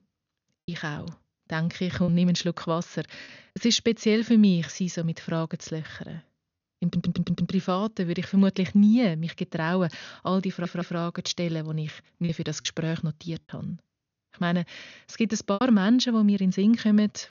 Ich auch, denke ich und nimmt Schluck Wasser. Es ist speziell für mich, sie so mit Fragen zu löchern. Im Privaten würde ich vermutlich nie mich getrauen, all die Fragen zu stellen, die ich mir für das Gespräch notiert habe. «Ich meine, es gibt ein paar Menschen, die mir in den Sinn kommen,